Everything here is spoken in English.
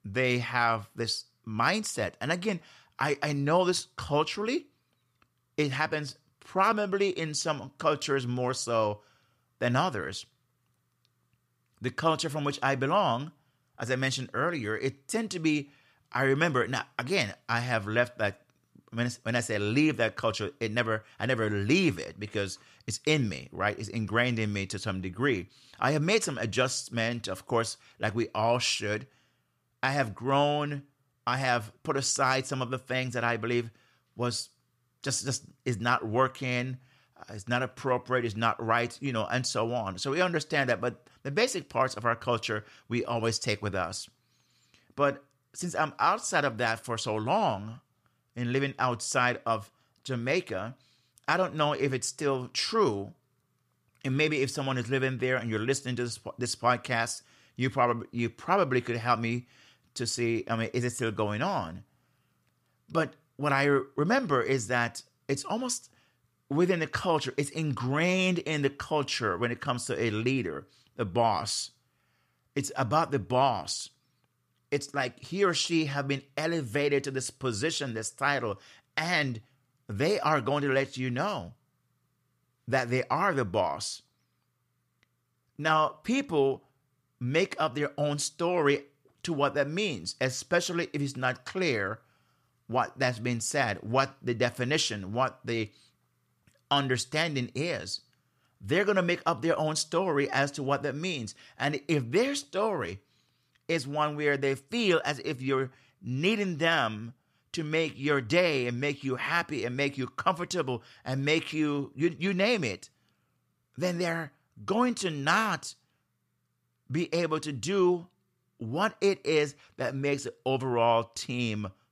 they have this mindset. And again, I, I know this culturally, it happens probably in some cultures more so than others. The culture from which I belong. As I mentioned earlier, it tend to be. I remember now. Again, I have left that. When I say leave that culture, it never. I never leave it because it's in me, right? It's ingrained in me to some degree. I have made some adjustment, of course, like we all should. I have grown. I have put aside some of the things that I believe was just just is not working. Uh, it's not appropriate. It's not right, you know, and so on. So we understand that, but. The basic parts of our culture we always take with us. But since I'm outside of that for so long and living outside of Jamaica, I don't know if it's still true. And maybe if someone is living there and you're listening to this, this podcast, you probably you probably could help me to see, I mean, is it still going on? But what I remember is that it's almost within the culture it's ingrained in the culture when it comes to a leader the boss it's about the boss it's like he or she have been elevated to this position this title and they are going to let you know that they are the boss now people make up their own story to what that means especially if it's not clear what that's been said what the definition what the Understanding is, they're going to make up their own story as to what that means. And if their story is one where they feel as if you're needing them to make your day and make you happy and make you comfortable and make you, you you name it, then they're going to not be able to do what it is that makes the overall team